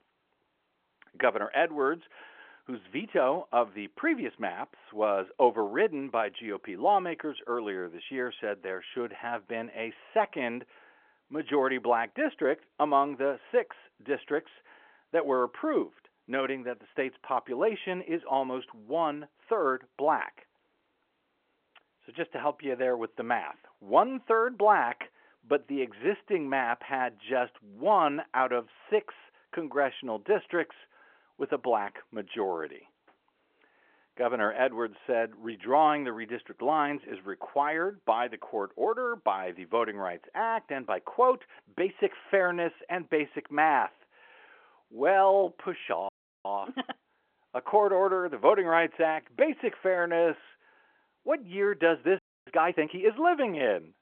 Governor Edwards Whose veto of the previous maps was overridden by GOP lawmakers earlier this year said there should have been a second majority black district among the six districts that were approved, noting that the state's population is almost one third black. So, just to help you there with the math one third black, but the existing map had just one out of six congressional districts. With a black majority. Governor Edwards said redrawing the redistrict lines is required by the court order, by the Voting Rights Act, and by quote, basic fairness and basic math. Well, pushaw. a court order, the Voting Rights Act, basic fairness. What year does this guy think he is living in?